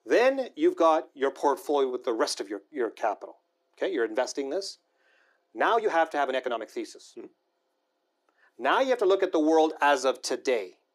then you've got your portfolio with the rest of your, your capital okay you're investing this now you have to have an economic thesis mm-hmm. now you have to look at the world as of today